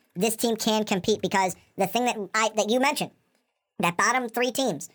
this team can compete. Because the thing that I that you mentioned, that bottom three teams,